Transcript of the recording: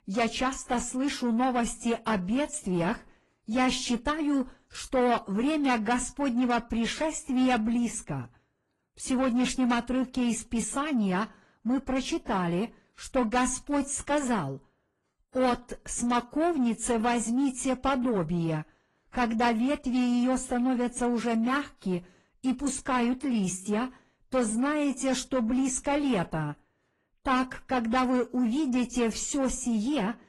я часто слышу новости о бедствиях, я считаю, что время Господнего пришествия близко. В сегодняшнем отрывке из Писания мы прочитали, что Господь сказал, от смоковницы возьмите подобие. Когда ветви ее становятся уже мягкие и пускают листья, то знаете, что близко лето. Так, когда вы увидите все сие,